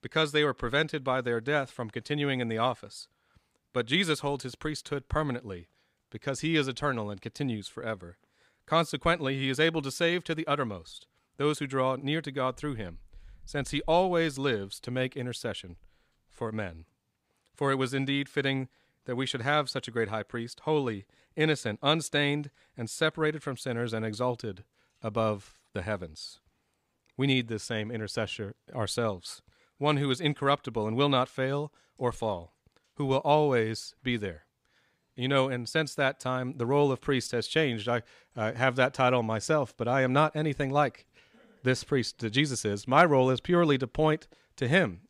because they were prevented by their death from continuing in the office. But Jesus holds his priesthood permanently because he is eternal and continues forever. Consequently, he is able to save to the uttermost those who draw near to God through him, since he always lives to make intercession for men. For it was indeed fitting that we should have such a great high priest, holy, innocent, unstained, and separated from sinners, and exalted above the heavens. We need this same intercessor ourselves, one who is incorruptible and will not fail or fall, who will always be there. You know, and since that time, the role of priest has changed. I, I have that title myself, but I am not anything like this priest that Jesus is. My role is purely to point to him